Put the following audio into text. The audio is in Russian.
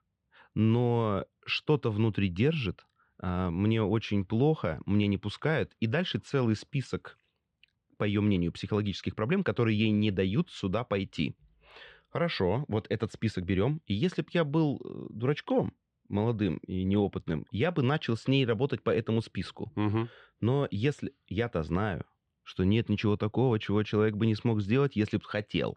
но что-то внутри держит, мне очень плохо, мне не пускают. И дальше целый список, по ее мнению, психологических проблем, которые ей не дают сюда пойти. Хорошо, вот этот список берем. И если бы я был дурачком, молодым и неопытным. Я бы начал с ней работать по этому списку, угу. но если я-то знаю, что нет ничего такого, чего человек бы не смог сделать, если бы хотел,